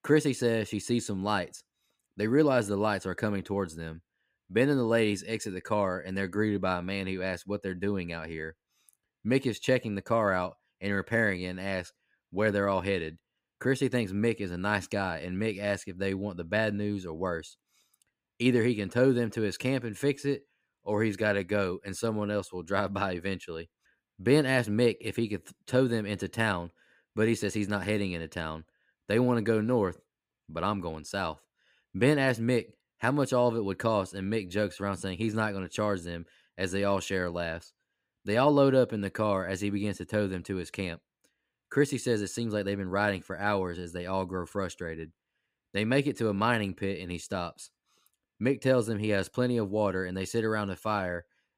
Chrissy says she sees some lights. They realize the lights are coming towards them. Ben and the ladies exit the car and they're greeted by a man who asks what they're doing out here. Mick is checking the car out and repairing it and asks where they're all headed. Chrissy thinks Mick is a nice guy and Mick asks if they want the bad news or worse. Either he can tow them to his camp and fix it, or he's got to go and someone else will drive by eventually. Ben asks Mick if he could tow them into town, but he says he's not heading into town. They want to go north, but I'm going south. Ben asks Mick how much all of it would cost, and Mick jokes around saying he's not going to charge them as they all share laughs. They all load up in the car as he begins to tow them to his camp. Chrissy says it seems like they've been riding for hours as they all grow frustrated. They make it to a mining pit and he stops. Mick tells them he has plenty of water and they sit around a fire.